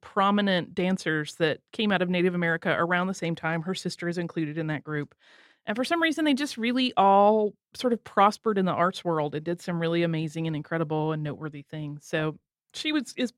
prominent dancers that came out of Native America around the same time. Her sister is included in that group. And for some reason, they just really all sort of prospered in the arts world and did some really amazing and incredible and noteworthy things. So she was, is